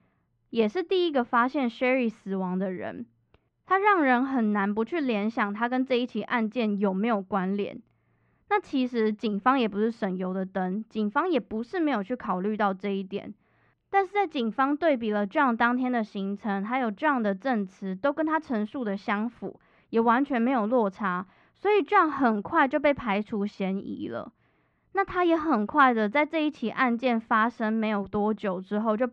，也是第一个发现 Sherry 死亡的人。他让人很难不去联想他跟这一起案件有没有关联。那其实警方也不是省油的灯，警方也不是没有去考虑到这一点。但是在警方对比了 John 当天的行程，还有 John 的证词都跟他陈述的相符，也完全没有落差，所以 John 很快就被排除嫌疑了。那他也很快的，在这一起案件发生没有多久之后，就